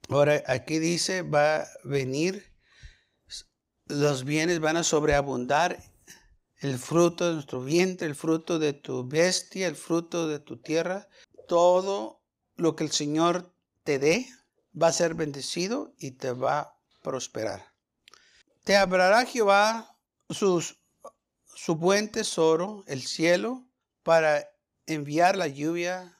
Ahora aquí dice, va a venir, los bienes van a sobreabundar el fruto de nuestro vientre, el fruto de tu bestia, el fruto de tu tierra, todo lo que el Señor te dé va a ser bendecido y te va a prosperar. Te abrará Jehová sus, su buen tesoro, el cielo, para enviar la lluvia